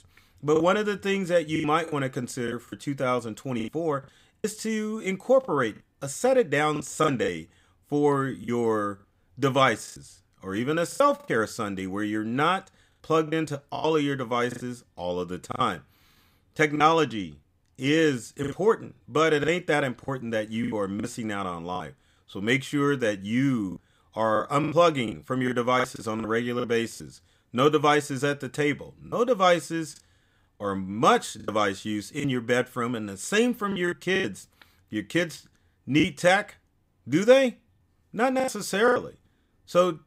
But one of the things that you might want to consider for 2024 is to incorporate a set it down Sunday for your devices or even a self care Sunday where you're not plugged into all of your devices all of the time. Technology is important, but it ain't that important that you are missing out on life. So make sure that you are unplugging from your devices on a regular basis. No devices at the table. No devices or much device use in your bedroom. And the same from your kids. Your kids need tech, do they? Not necessarily. So